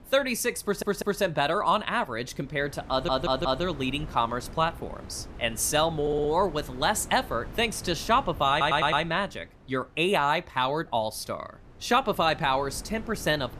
36% better on average compared to other leading commerce platforms. And sell more with less effort thanks to Shopify Magic, your AI powered all star. Shopify powers 10% of